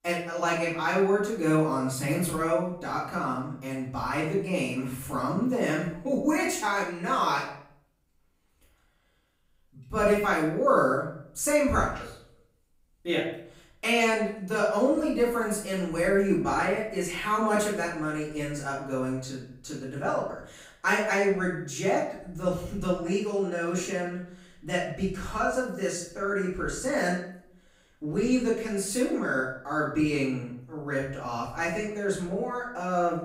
and like if I were to go on SaintsRow.com and buy the game from them, which I'm not, but if I were, same price. Sure. Yeah, and the only difference in where you buy it is how much of that money ends up going to. To the developer. I, I reject the, the legal notion that because of this 30%, we, the consumer, are being ripped off. I think there's more of